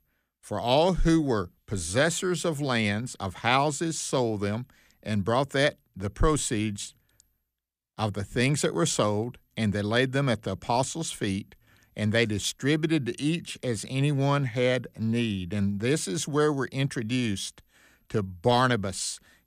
for all who were possessors of lands of houses sold them and brought that the proceeds of the things that were sold and they laid them at the apostles feet. And they distributed to each as anyone had need. And this is where we're introduced to Barnabas.